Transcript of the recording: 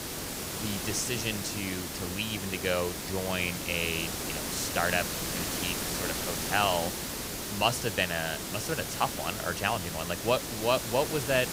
the decision to to leave and to go join a you know startup boutique sort of hotel must have been a must have been a tough one or a challenging one like what what what was that